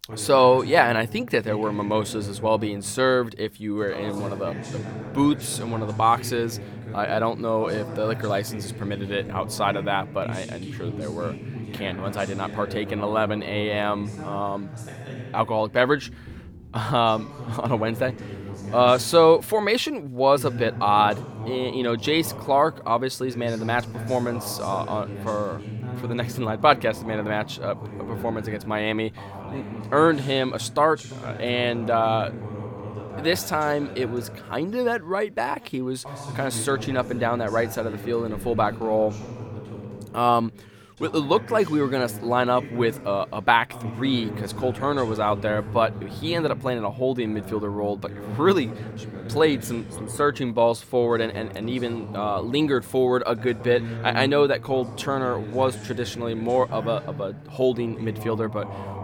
so yeah and I think that there were mimosas as well being served if you were in one of the the boots and one of the boxes I, I don't know if the liquor license is permitted it outside of that but I, I'm sure that there were Canned ones. I did not partake in 11 a.m. Um, alcoholic beverage um, on a Wednesday. Uh, so, formation was a bit odd. And, you know, Jace Clark, obviously, his man of the match performance uh, for for the next in line podcast, is man of the match uh, performance against Miami earned him a start. Uh, and uh, this time it was kind of at right back. He was kind of searching up and down that right side of the field in a fullback role. Um, it looked like we were going to line up with a, a back three because Cole Turner was out there, but he ended up playing in a holding midfielder role, but really played some, some searching balls forward and, and, and even uh, lingered forward a good bit. I, I know that Cole Turner was traditionally more of a of a holding midfielder, but.